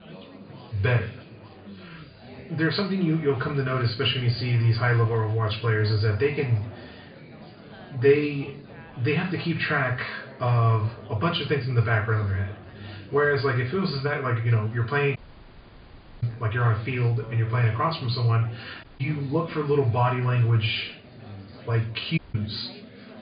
better there's something you will come to notice especially when you see these high level Overwatch players is that they can they they have to keep track of a bunch of things in the background of their head whereas like if feels as that like you know you're playing against like you're on a field and you're playing across from someone you look for little body language like cues